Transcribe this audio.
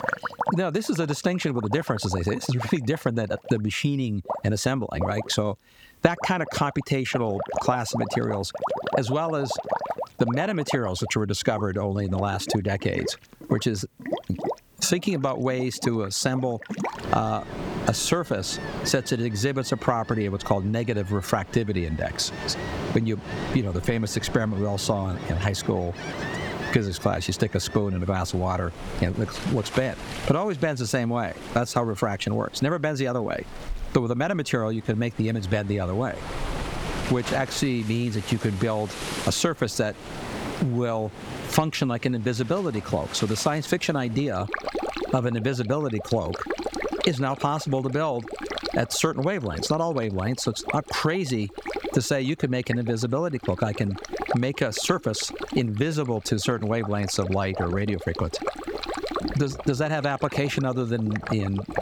you now this is a distinction with a difference as they say this is really different than the machining and assembling right so that kind of computational class of materials as well as the metamaterials, which were discovered only in the last two decades, which is thinking about ways to assemble uh, a surface such that it exhibits a property of what's called negative refractivity index. When you, you know, the famous experiment we all saw in, in high school physics class, you stick a spoon in a glass of water and it looks, looks bent, but it always bends the same way. That's how refraction works. Never bends the other way. But with a metamaterial, you can make the image bend the other way, which actually means that you can build a surface that will function like an invisibility cloak. so the science fiction idea of an invisibility cloak is now possible to build at certain wavelengths, not all wavelengths. so it's not crazy to say you can make an invisibility cloak. i can make a surface invisible to certain wavelengths of light or radio frequency. does, does that have application other than in